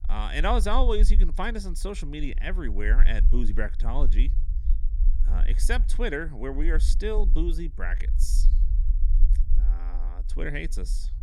Uh, and as always, you can find us on social media everywhere at Boozy Bracketology, uh, except Twitter, where we are still Boozy Brackets. Uh, Twitter hates us.